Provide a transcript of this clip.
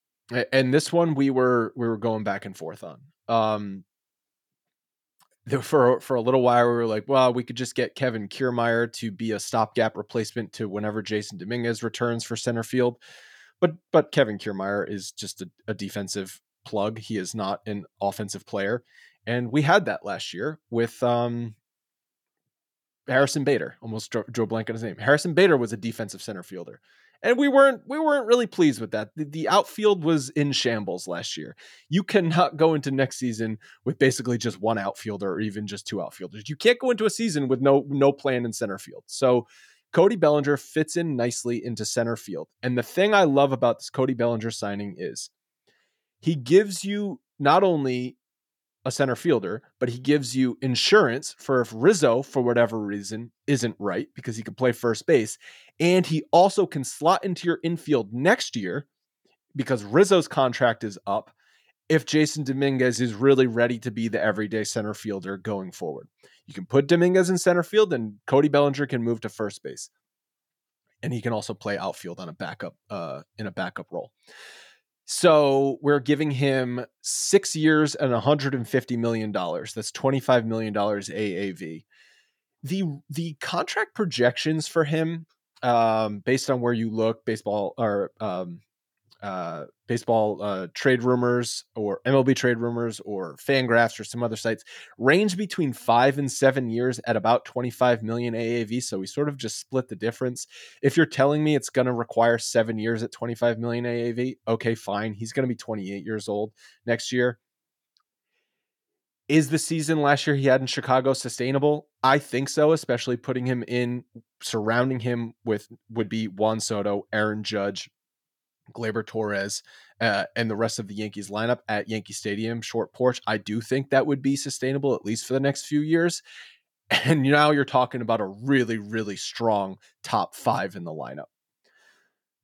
and this one we were we were going back and forth on. Um, for for a little while, we were like, well, we could just get Kevin Kiermeyer to be a stopgap replacement to whenever Jason Dominguez returns for center field but but Kevin Kiermaier is just a, a defensive plug. He is not an offensive player. And we had that last year with um, Harrison Bader, almost Joe dro- dro- blank in his name. Harrison Bader was a defensive center fielder. And we weren't we weren't really pleased with that. The, the outfield was in shambles last year. You cannot go into next season with basically just one outfielder or even just two outfielders. You can't go into a season with no no plan in center field. So Cody Bellinger fits in nicely into center field. And the thing I love about this Cody Bellinger signing is he gives you not only a center fielder, but he gives you insurance for if Rizzo, for whatever reason, isn't right because he could play first base and he also can slot into your infield next year because Rizzo's contract is up if Jason Dominguez is really ready to be the everyday center fielder going forward, you can put Dominguez in center field and Cody Bellinger can move to first base. And he can also play outfield on a backup uh, in a backup role. So we're giving him six years and $150 million. That's $25 million AAV. The, the contract projections for him um, based on where you look, baseball are um, uh baseball uh trade rumors or MLB trade rumors or fan graphs or some other sites range between 5 and 7 years at about 25 million AAV so we sort of just split the difference if you're telling me it's going to require 7 years at 25 million AAV okay fine he's going to be 28 years old next year is the season last year he had in chicago sustainable i think so especially putting him in surrounding him with would be Juan Soto Aaron Judge Glaber Torres uh, and the rest of the Yankees lineup at Yankee Stadium, short porch. I do think that would be sustainable, at least for the next few years. And now you're talking about a really, really strong top five in the lineup.